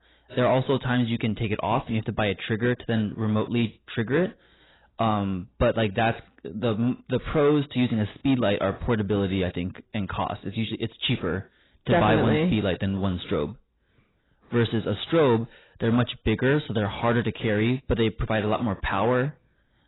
there are also times you can take it off and you have to buy a trigger to then remotely trigger it um but like that's the the pros to using a speed light are portability i think and cost it's usually it's cheaper to Definitely. buy one speed light than one strobe Versus a strobe, they're much bigger, so they're harder to carry, but they provide a lot more power.